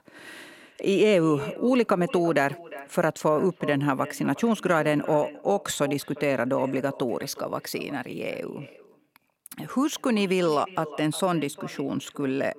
i EU, olika metoder för att få upp den här vaccinationsgraden och också diskutera då obligatoriska vacciner i EU. Hur skulle ni vilja att en sån diskussion skulle